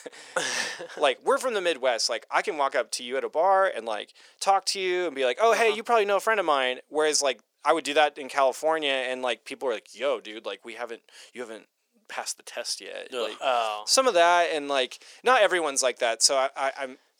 like we're from the Midwest. Like I can walk up to you at a bar and like talk to you and be like, "Oh, uh-huh. hey, you probably know a friend of mine." Whereas like I would do that in California, and like people are like, "Yo, dude, like we haven't you haven't passed the test yet." Ugh. Like, oh. some of that, and like not everyone's like that. So I, I I'm